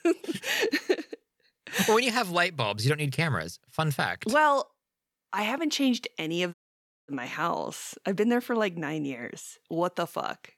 well, when you have light bulbs you don't need cameras. Fun fact. Well, I haven't changed any of the in my house. I've been there for like 9 years. What the fuck?